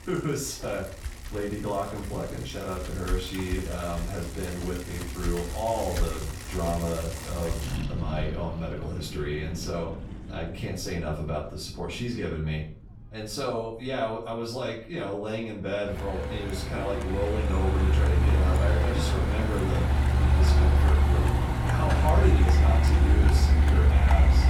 who was uh, Lady Glockenflecken, Flecken, shout out to her. She um, has been with me through all the drama of my own medical history. And so I can't say enough about the support she's given me. And so, yeah, I was like, you know, laying in bed, it was kind of like rolling over to try to get up. I, I just remember the, the discomfort from how hard it is not to use your abs